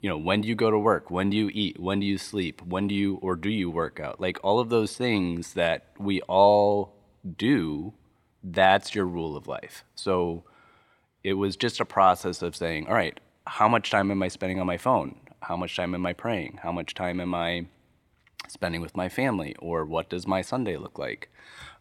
you know when do you go to work? When do you eat? When do you sleep? When do you or do you work out? Like all of those things that we all do, that's your rule of life. So, it was just a process of saying, all right, how much time am I spending on my phone? How much time am I praying? How much time am I spending with my family? Or what does my Sunday look like?